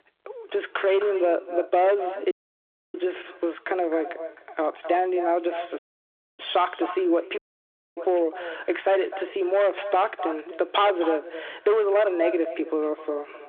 just creating the the buzz it just was kind of like outstanding i was just shocked to see what people were excited to see more of stockton the positive there was a lot of negative people also